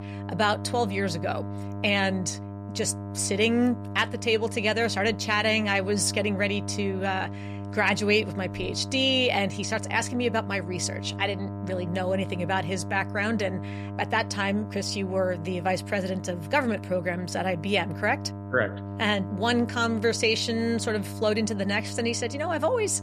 about 12 years ago and just sitting at the table together, started chatting. I was getting ready to uh, graduate with my PhD, and he starts asking me about my research. I didn't really know anything about his background. And at that time, Chris, you were the vice president of government programs at IBM, correct? Correct. And one conversation sort of flowed into the next, and he said, You know, I've always